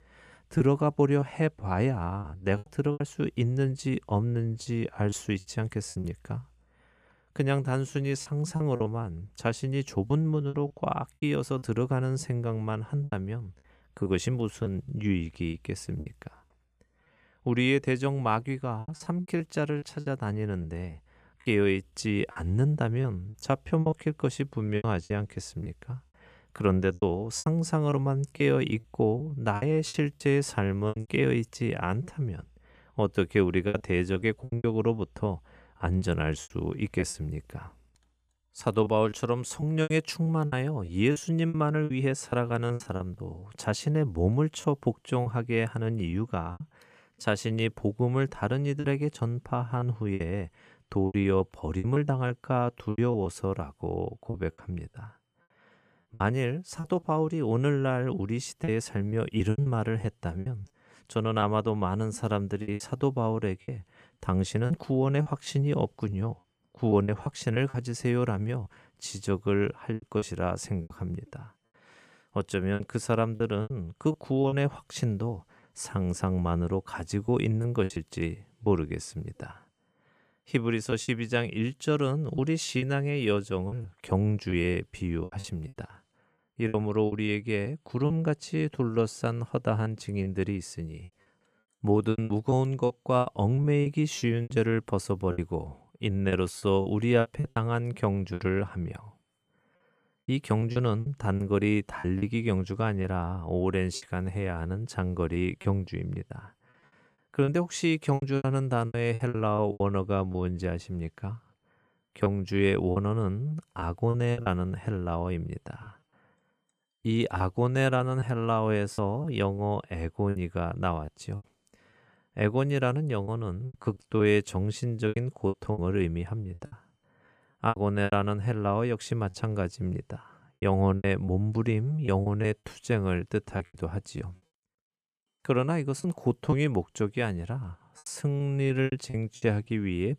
들어가 보려 해 봐야 내가 들어갈 수 있는지 없는지 알수 있지 않겠습니까? 그냥 단순히 상상으로만 자신이 좁은 문으로 꽉 끼어서 들어가는 생각만 한다면 그것이 무슨 유익이 있겠습니까? 우리의 대적 마귀가 삼킬 자를 찾아다니는데 깨어 있지 않는다면 잡혀 먹힐 것이 분명하지 않겠습니까? 그런데도 상상으로만 깨어 있고 나의 실제 삶은 깨어 있지 않다면 어떻게 우리가 대적의 공격으로부터 안전할 수 있겠습니까? 사도 바울처럼 성령에 충만하여 예수님만을 위해 살아가는 사람도 자신의 몸을 쳐 복종하게 하는 이유가 자신이 복음을 다른 이들에게 전파한 후에 도리어 버림을 당할까 두려워서 라고 고백합니다. 만일 사도 바울이 오늘날 우리 시대에 살며 이런 말을 했다면 저는 아마도 많은 사람들이 사도 바울에게 당신은 구원의 확신이 없군요. 구원의 확신을 가지세요라며 지적을 할 것이라 생각합니다. 어쩌면 그 사람들은 그 구원의 확신도 상상만으로 가지고 있는 것일지 모르겠습니다. 히브리서 12장 1절은 우리 신앙의 여정을 경주에 비유하십니다. 이러므로 우리에게 구름같이 둘러싼 허다한 증인들이 있으니 모든 무거운 것과 얽매이기 쉬운 죄를 벗어버리고 인내로서 우리 앞에 당한 경주를 하며 이 경주는 단거리 달리기 경주가 아니라 오랜 시간 해야 하는 장거리 경주입니다. 그런데 혹시 경주라는 단어의 헬라어 원어가 뭔지 아십니까? 경주의 원어는 아고네라는 헬라어입니다. 이 아고네라는 헬라어에서 영어 에고니가 나왔죠. 에곤이라는 영어는 극도의 정신적인 고통을 의미합니다. 아고네라는 헬라어 역시 마찬가지입니다. 영혼의 몸부림, 영혼의 투쟁을 뜻하기도 하지요. 그러나 이것은 고통이 목적이 아니라 승리를 쟁취하기 위해